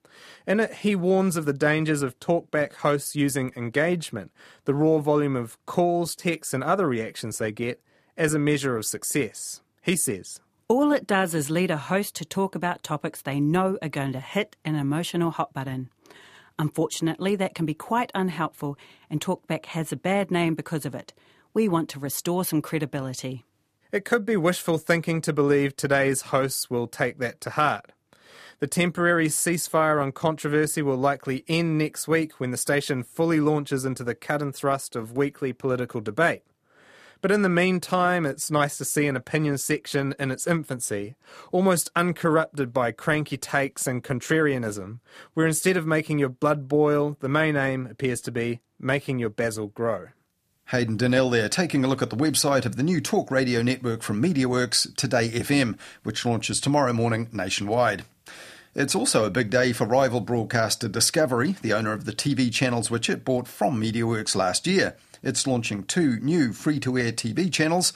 In it, he warns of the dangers of talkback hosts using engagement, the raw volume of calls, texts, and other reactions they get, as a measure of success. He says, all it does is lead a host to talk about topics they know are going to hit an emotional hot button. Unfortunately, that can be quite unhelpful, and TalkBack has a bad name because of it. We want to restore some credibility. It could be wishful thinking to believe today's hosts will take that to heart. The temporary ceasefire on controversy will likely end next week when the station fully launches into the cut and thrust of weekly political debate. But in the meantime, it’s nice to see an opinion section in its infancy, almost uncorrupted by cranky takes and contrarianism, where instead of making your blood boil, the main aim appears to be making your basil grow. Hayden Donnell there taking a look at the website of the new talk radio network from MediaWorks Today FM, which launches tomorrow morning nationwide. It’s also a big day for rival broadcaster Discovery, the owner of the TV channels which it bought from MediaWorks last year. It's launching two new free-to-air TV channels,